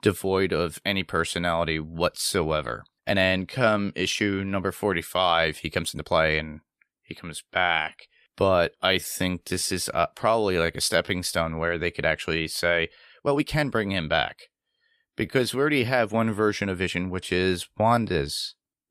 devoid of any personality whatsoever. And then come issue number 45, he comes into play and he comes back. But I think this is uh, probably like a stepping stone where they could actually say, well, we can bring him back. Because we already have one version of vision, which is Wanda's.